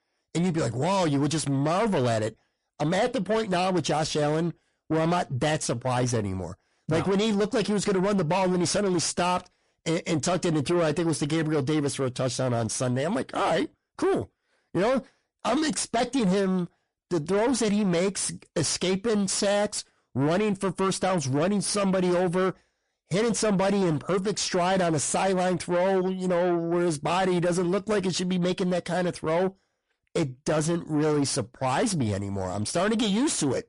And you'd be like, whoa, you would just marvel at it. I'm at the point now with Josh Allen where I'm not that surprised anymore. Like no. when he looked like he was going to run the ball and then he suddenly stopped and, and tucked it in and threw it, I think it was to Gabriel Davis for a touchdown on Sunday. I'm like, all right, cool. You know, I'm expecting him, the throws that he makes, escaping sacks, running for first downs, running somebody over. Hitting somebody in perfect stride on a sideline throw, you know, where his body doesn't look like it should be making that kind of throw, it doesn't really surprise me anymore. I'm starting to get used to it.